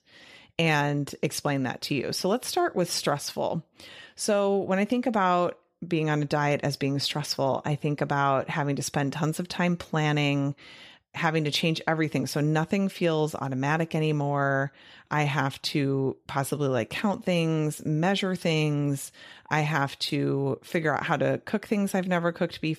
and explain that to you. So, let's start with stressful. So, when I think about being on a diet as being stressful, I think about having to spend tons of time planning. Having to change everything. So nothing feels automatic anymore. I have to possibly like count things, measure things. I have to figure out how to cook things I've never cooked